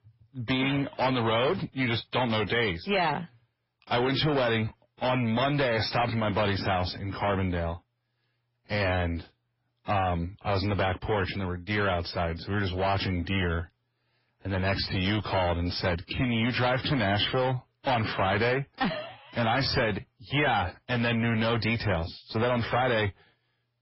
being on the road you just don't know days yeah i went to a wedding on monday i stopped at my buddy's house in carbondale and um, i was in the back porch and there were deer outside so we were just watching deer and then XTU to you called and said can you drive to nashville on friday and i said yeah and then knew no details so then on friday